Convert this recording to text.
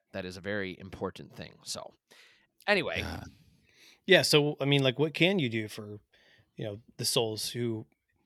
that is a very important thing so anyway yeah. yeah so i mean like what can you do for you know the souls who